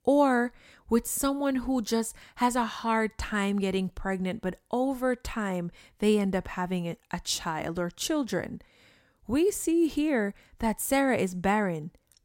Or with someone who just has a hard time getting pregnant, but over time they end up having a child or children. We see here that Sarah is barren.